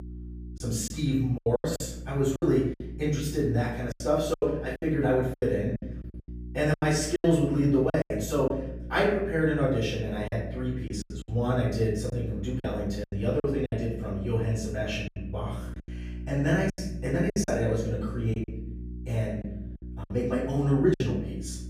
some Steve Morse. I was really interested in that kind of stuff. So I figured I would fit in and then my skills would lead the way. And so I prepared an audition and I had three pieces. One, I did something from Duke Ellington. The other thing I did from Johann Sebastian Bach. And then, I, and then I decided I was going to create and uh, make my own original piece.